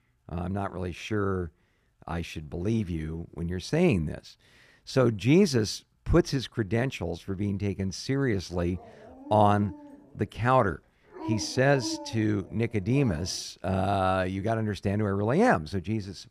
I'm not really sure I should believe you when you're saying this. So Jesus puts his credentials for being taken seriously on the counter. He says to Nicodemus, uh, "You got to understand who I really am." So Jesus